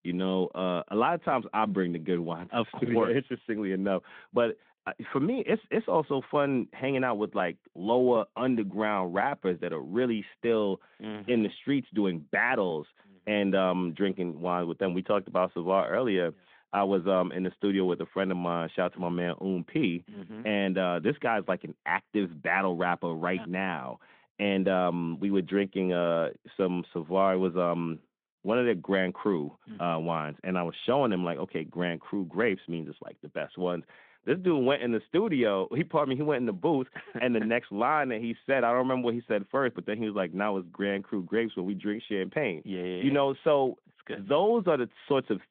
You know, uh, a lot of times I bring the good wine. To of the studio, course, interestingly enough, but for me, it's it's also fun hanging out with like lower underground rappers that are really still mm-hmm. in the streets doing battles and um, drinking wine with them we talked about savar earlier yeah. i was um, in the studio with a friend of mine shout out to my man Oom um p mm-hmm. and uh this guy's like an active battle rapper right yeah. now and um, we were drinking uh some savar was um, one of the grand cru mm-hmm. uh, wines and i was showing him like okay grand cru grapes means it's like the best ones this dude went in the studio. He pardon me. He went in the booth, and the next line that he said, I don't remember what he said first, but then he was like, "Now it's Grand Cru grapes when we drink champagne." Yeah, yeah you yeah. know. So those are the sorts of